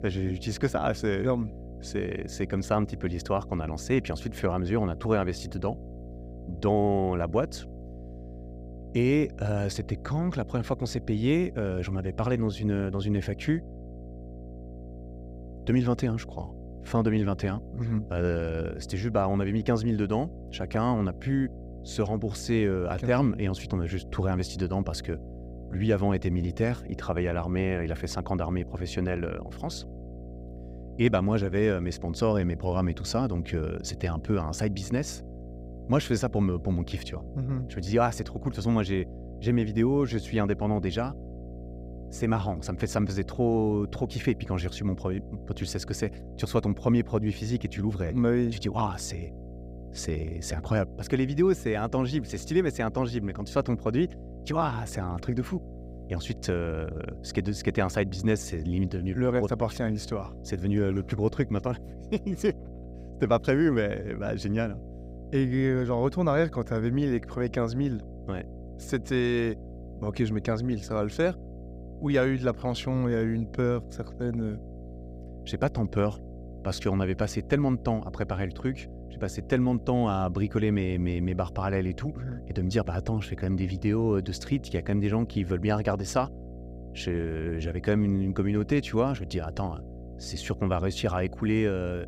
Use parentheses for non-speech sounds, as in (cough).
J'utilise que ça. Ah, c'est c'est, c'est comme ça un petit peu l'histoire qu'on a lancée et puis ensuite au fur et à mesure on a tout réinvesti dedans dans la boîte et euh, c'était quand que la première fois qu'on s'est payé euh, j'en avais parlé dans une, dans une FAQ 2021 je crois, fin 2021 mm-hmm. euh, c'était juste, bah, on avait mis 15 000 dedans, chacun, on a pu se rembourser euh, à chacun terme fait. et ensuite on a juste tout réinvesti dedans parce que lui avant était militaire, il travaillait à l'armée il a fait 5 ans d'armée professionnelle en France et ben bah moi j'avais mes sponsors et mes programmes et tout ça donc euh, c'était un peu un side business moi je faisais ça pour, me, pour mon kiff tu vois mm-hmm. Je me disais ah oh, c'est trop cool de toute façon moi j'ai, j'ai mes vidéos je suis indépendant déjà c'est marrant ça me fait ça me faisait trop trop kiffer et puis quand j'ai reçu mon produit tu sais ce que c'est tu reçois ton premier produit physique et tu l'ouvrais je mais... dis ah, wow, c'est, c'est c'est incroyable parce que les vidéos c'est intangible c'est stylé mais c'est intangible mais quand tu reçois ton produit tu vois, wow, c'est un truc de fou et ensuite, euh, ce, qui est de, ce qui était un side business, c'est limite devenu Le reste appartient t- à l'histoire. C'est devenu euh, le plus gros truc maintenant. (laughs) c'était pas prévu, mais bah, génial. Hein. Et euh, genre, retourne arrière, quand tu avais mis les premiers 15 000, ouais. c'était bon, OK, je mets 15 000, ça va le faire. Ou il y a eu de l'appréhension, il y a eu une peur certaine J'ai pas tant peur, parce qu'on avait passé tellement de temps à préparer le truc. J'ai Passé tellement de temps à bricoler mes, mes, mes barres parallèles et tout, mmh. et de me dire, bah attends, je fais quand même des vidéos de street, il y a quand même des gens qui veulent bien regarder ça. Je, j'avais quand même une, une communauté, tu vois. Je me dis, attends, c'est sûr qu'on va réussir à écouler. Euh,